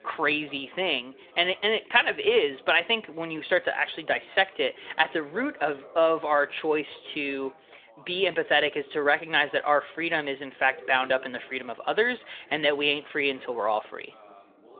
crazy thing and it, and it kind of is but i think when you start to actually dissect it at the root of, of our choice to be empathetic is to recognize that our freedom is in fact bound up in the freedom of others and that we ain't free until we're all free